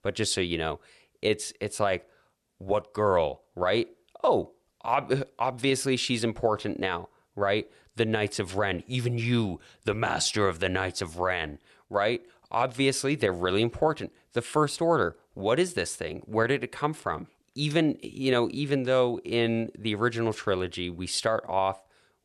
but just so you know it's, it's like what girl right oh ob- obviously she's important now right the knights of ren even you the master of the knights of ren right obviously they're really important the first order what is this thing where did it come from even, you know, even though in the original trilogy we start off